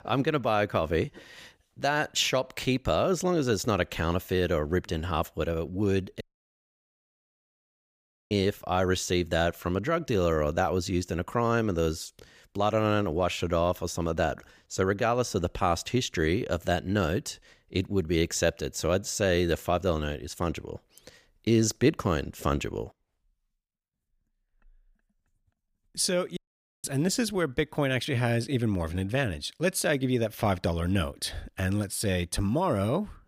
I'm going to buy a coffee. That shopkeeper, as long as it's not a counterfeit or ripped in half, or whatever, would if I received that from a drug dealer or that was used in a crime and there was blood on it or washed it off or some of that. So, regardless of the past history of that note, it would be accepted. So, I'd say the $5 note is fungible. Is Bitcoin fungible? So, yes, And this is where Bitcoin actually has even more of an advantage. Let's say I give you that $5 note. And let's say tomorrow